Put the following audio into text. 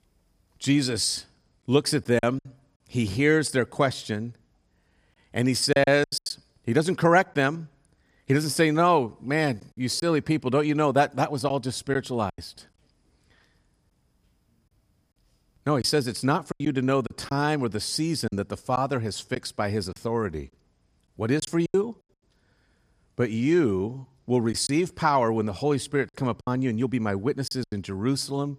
Jesus looks at them. He hears their question. And he says, he doesn't correct them. He doesn't say, no, man, you silly people, don't you know that, that was all just spiritualized? No, he says, it's not for you to know the time or the season that the Father has fixed by his authority. What is for you? But you. Will receive power when the Holy Spirit's come upon you, and you'll be my witnesses in Jerusalem,